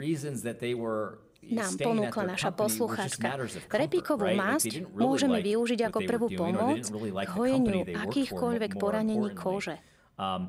nám ponúkla naša posluchačka. Repikovú másť môžeme využiť ako prvú pomoc k hojeniu akýchkoľvek poranení kože.